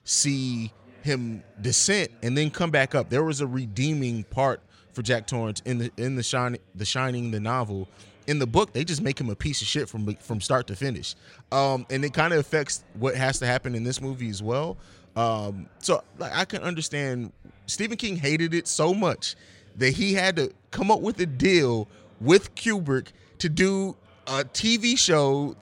see him descent and then come back up. There was a redeeming part for Jack Torrance in the in the shining the, shining, the novel. In the book, they just make him a piece of shit from from start to finish, um, and it kind of affects what has to happen in this movie as well. Um, so, like I can understand Stephen King hated it so much that he had to come up with a deal with Kubrick to do. A TV show,